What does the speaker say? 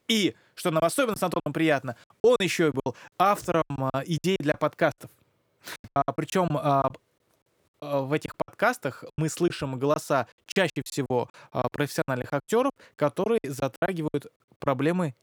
И, что нам особенно с Антоном приятно, он еще и был автором а, идеи для подкастов. А, причем а, а, в этих подкастах мы слышим голоса чаще всего а, профессиональных актеров, которые затрагивают проблемы